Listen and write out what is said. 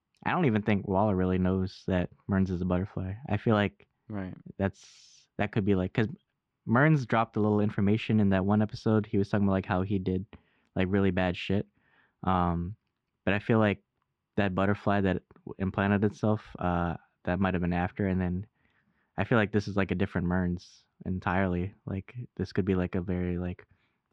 i don't even think waller really knows that merns is a butterfly i feel like right. that's that could be like because merns dropped a little information in that one episode he was talking about like how he did like really bad shit um, but i feel like that butterfly that implanted itself uh, that might have been after and then i feel like this is like a different merns entirely like this could be like a very like